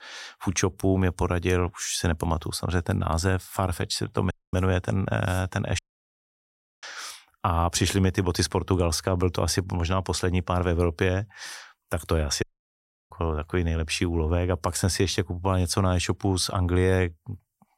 food mě poradil, už se nepamatuju, samozřejmě ten název Farfetch, to myslím jmenuje ten, ten e-shop A přišly mi ty boty z Portugalska, byl to asi možná poslední pár v Evropě, tak to je asi jako takový nejlepší úlovek. A pak jsem si ještě kupoval něco na e-shopu z Anglie,